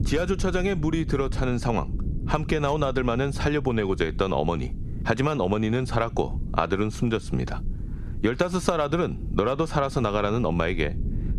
지하주차장에 물이 들어차는 상황. 함께 나온 아들만은 살려보내고자 했던 어머니. 하지만 어머니는 살았고 아들은 숨졌습니다. 열다섯 살 아들은 너라도 살아서 나가라는 엄마에게